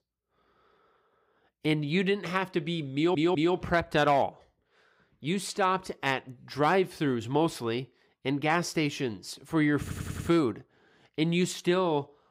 and you didn't have to be meal prepped at all. You stopped at drive throughs mostly and gas stations for your food, and you still